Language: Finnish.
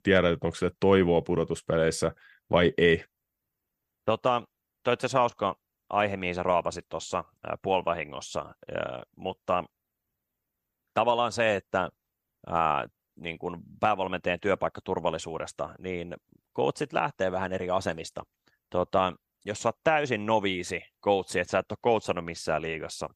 tiedät, että onko se toivoa pudotuspeleissä vai ei. Tota, Toivottavasti se siis hauska aihe, mihin tuossa äh, puolivahingossa. Äh, mutta tavallaan se, että äh, niin kun päävalmentajan työpaikka turvallisuudesta, niin coachit lähtee vähän eri asemista. Tota, jos sä oot täysin noviisi coachi, että sä et ole coachannut missään liigassa,